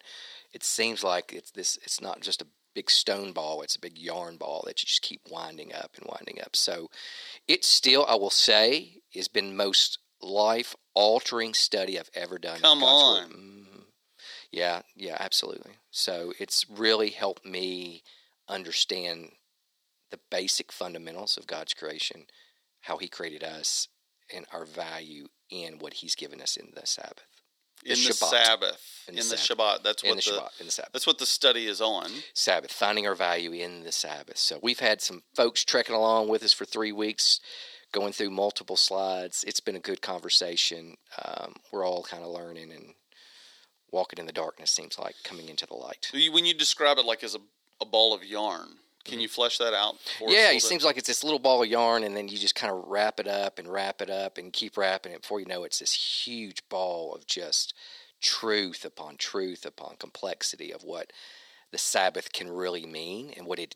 It seems like it's this. It's not just a big stone ball. It's a big yarn ball that you just keep winding up and winding up. So, it's still I will say has been most life altering study I've ever done. Come in on, mm-hmm. yeah, yeah, absolutely. So it's really helped me understand the basic fundamentals of God's creation, how He created us, and our value in what He's given us in the Sabbath. The in the, the Sabbath, in the Shabbat, that's what the study is on. Sabbath, finding our value in the Sabbath. So we've had some folks trekking along with us for three weeks, going through multiple slides. It's been a good conversation. Um, we're all kind of learning and walking in the darkness. Seems like coming into the light. When you describe it like as a, a ball of yarn can you flesh that out for yeah children? it seems like it's this little ball of yarn and then you just kind of wrap it up and wrap it up and keep wrapping it before you know it, it's this huge ball of just truth upon truth upon complexity of what the sabbath can really mean and what it